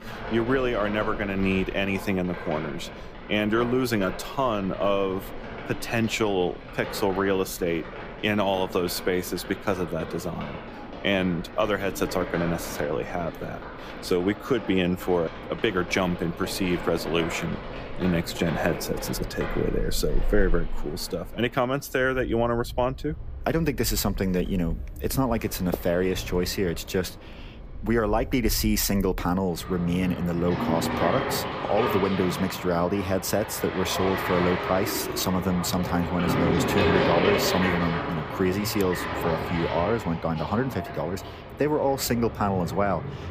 you really are never going to need anything in the corners. And you're losing a ton of... Potential pixel real estate in all of those spaces because of that design, and other headsets aren't going to necessarily have that. So we could be in for a bigger jump in perceived resolution in next gen headsets. Is a takeaway there? So very very cool stuff. Any comments there that you want to respond to? I don't think this is something that you know. It's not like it's a nefarious choice here. It's just we are likely to see single panels remain in the low cost products all of the windows mixed reality headsets that were sold for a low price some of them sometimes went as low as $200 some even on you know crazy sales for a few hours went down to $150 they were all single panel as well